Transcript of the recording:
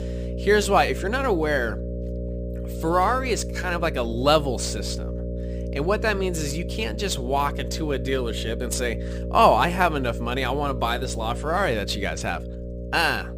here's why. If you're not aware, Ferrari is kind of like a level system. And what that means is you can't just walk into a dealership and say, oh, I have enough money. I want to buy this La Ferrari that you guys have. Ah, uh,